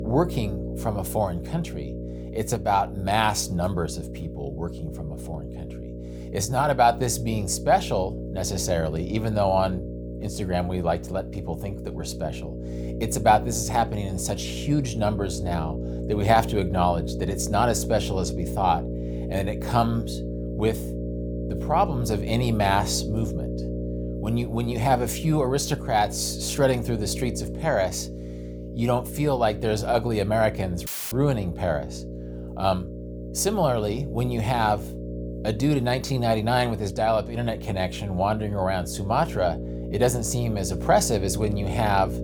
working from a foreign country. It's about mass numbers of people working from a foreign country. It's not about this being special necessarily, even though on Instagram we like to let people think that we're special. It's about this is happening in such huge numbers now that we have to acknowledge that it's not as special as we thought. And that it comes with the problems of any mass movement. When you, when you have a few aristocrats strutting through the streets of Paris, you don't feel like there's ugly Americans ruining Paris. Um, similarly, when you have a dude in 1999 with his dial up internet connection wandering around Sumatra, it doesn't seem as oppressive as when you have